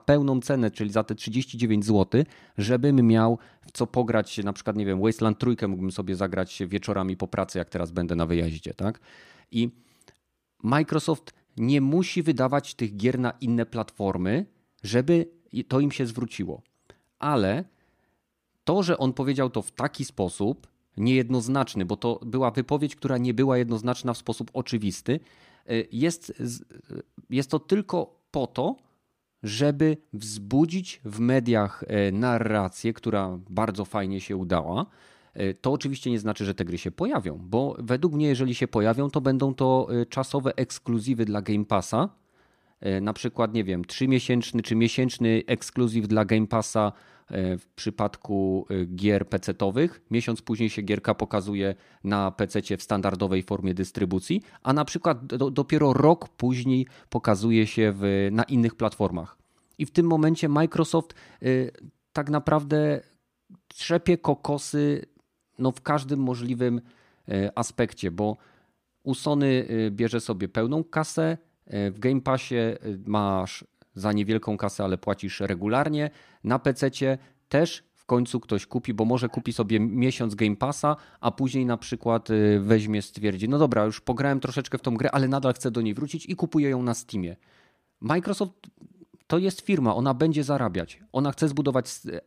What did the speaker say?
pełną cenę, czyli za te 39 zł, żebym miał w co pograć się, na przykład, nie wiem, Wasteland, trójkę mógłbym sobie zagrać wieczorami po pracy, jak teraz będę na wyjeździe, tak? I Microsoft. Nie musi wydawać tych gier na inne platformy, żeby to im się zwróciło. Ale to, że on powiedział to w taki sposób niejednoznaczny, bo to była wypowiedź, która nie była jednoznaczna w sposób oczywisty, jest, jest to tylko po to, żeby wzbudzić w mediach narrację, która bardzo fajnie się udała to oczywiście nie znaczy że te gry się pojawią, bo według mnie jeżeli się pojawią to będą to czasowe ekskluzywy dla Game Passa. Na przykład nie wiem, 3-miesięczny czy miesięczny ekskluzyw dla Game Passa w przypadku gier PC-towych, miesiąc później się gierka pokazuje na PC-cie w standardowej formie dystrybucji, a na przykład do, dopiero rok później pokazuje się w, na innych platformach. I w tym momencie Microsoft tak naprawdę trzepie kokosy no w każdym możliwym aspekcie bo usony bierze sobie pełną kasę w game passie masz za niewielką kasę ale płacisz regularnie na pececie też w końcu ktoś kupi bo może kupi sobie miesiąc game passa a później na przykład weźmie stwierdzi no dobra już pograłem troszeczkę w tą grę ale nadal chcę do niej wrócić i kupuję ją na steamie microsoft to jest firma, ona będzie zarabiać. Ona chce zbudować